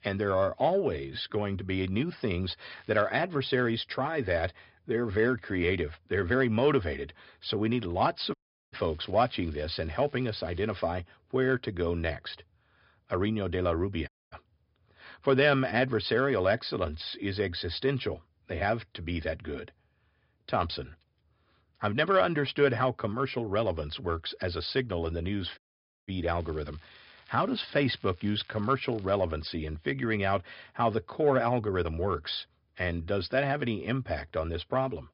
And there are always going to be new things that our adversaries try that they're very creative, they're very motivated. So we need lots of folks watching this and helping us identify where to go next. Arrino de la Rubia For them, adversarial excellence is existential. They have to be that good. Thompson, I've never understood how commercial relevance works as a signal in the newsfeed algorithm. How does Facebook use commercial relevancy in figuring out how the core algorithm works? And does that have any impact on this problem?